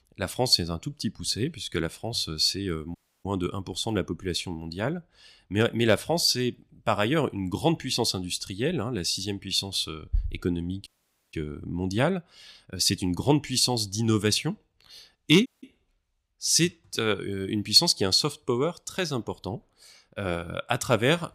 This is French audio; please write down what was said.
la France est un tout petit poussé, puisque la France c'est euh, moins de 1% de la population mondiale, mais, mais la France c'est par ailleurs une grande puissance industrielle, hein, la sixième puissance économique mondiale, c'est une grande puissance d'innovation, et... C'est euh, une puissance qui a un soft power très important, euh, à, travers,